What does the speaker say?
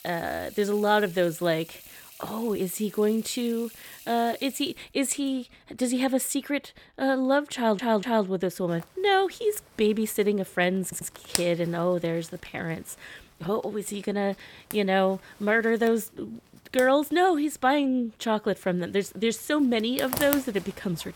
there's a lot of those like oh is he going to uh is he is he does he have a secret uh, love child with this woman no he's babysitting a friend's kid and oh there's the parents Oh, is he gonna, you know, murder those girls? No, he's buying chocolate from them. There's, there's so many of those that it becomes